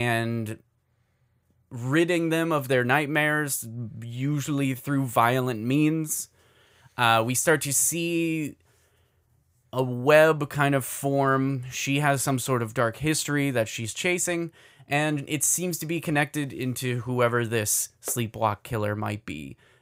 Ridding them of their nightmares, usually through violent means. Uh, we start to see a web kind of form. She has some sort of dark history that she's chasing, and it seems to be connected into whoever this sleepwalk killer might be